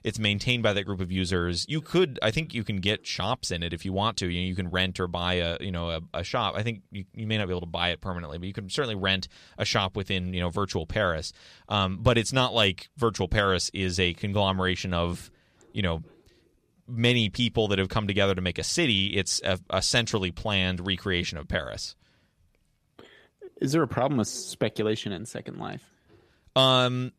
It's maintained by that group of users. You could, I think you can get shops in it if you want to. You, know, you can rent or buy, a, you know, a, a shop. I think you, you may not be able to buy it permanently, but you can certainly rent a shop within, you know, virtual Paris. Um, but it's not like virtual Paris is a conglomeration of, you know, many people that have come together to make a city. It's a, a centrally planned recreation of Paris. Is there a problem with speculation in Second Life? Um,